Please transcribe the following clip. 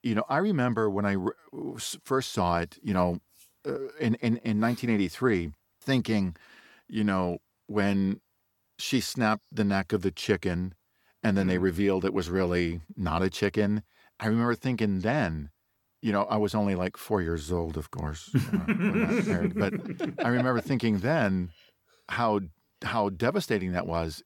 you know, I remember when I re- first saw it. You know, uh, in, in, in 1983, thinking, you know, when she snapped the neck of the chicken, and then they revealed it was really not a chicken. I remember thinking then, you know, I was only like four years old, of course, uh, when I was married, but I remember thinking then how how devastating that was.